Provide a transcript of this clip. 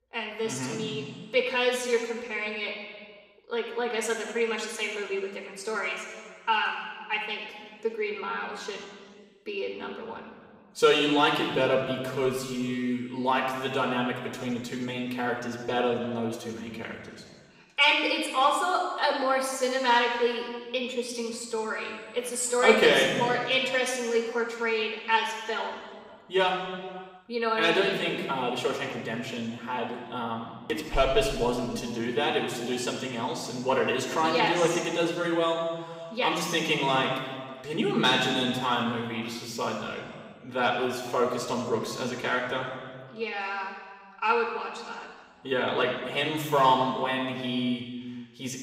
and this mm-hmm. to me because you're comparing it, like like I said, they're pretty much the same movie with different stories. Um, I think the Green Mile should be in number one. So you like it better because you like the dynamic between the two main characters better than those two main characters, and it's also a more cinematically interesting story. It's a story okay. that's more interestingly portrayed as film. Yeah. You know what I mean? And I, I don't mean? think uh, The Shawshank Redemption had, um, its purpose wasn't to do that. It was to do something else. And what it is trying yes. to do, I think it does very well. Yes. I'm just thinking like, can you imagine an entire movie, just a side note, that was focused on Brooks as a character? Yeah. I would watch that. Yeah. Like him from when he... He's a